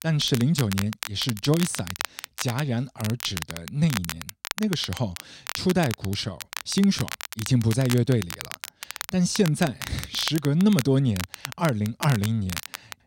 但是零九年也是 Joyside 戛然而止的那一年。那个时候，初代鼓手辛爽已经不在乐队里了。但现在，时隔那么多年，二零二零年